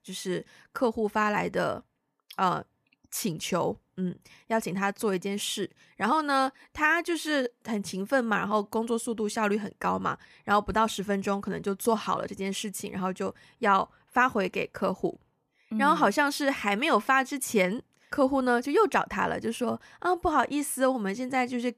就是客户发来的呃请求，嗯，邀请他做一件事，然后呢，他就是很勤奋嘛，然后工作速度效率很高嘛，然后不到十分钟可能就做好了这件事情，然后就要发回给客户，然后好像是还没有发之前。嗯客户呢就又找他了，就说啊不好意思，我们现在就是